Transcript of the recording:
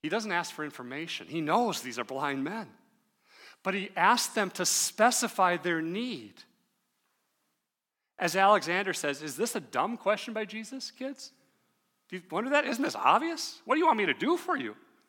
doesn't ask for information. He knows these are blind men. But he asks them to specify their need. As Alexander says, Is this a dumb question by Jesus, kids? Do you wonder that? Isn't this obvious? What do you want me to do for you?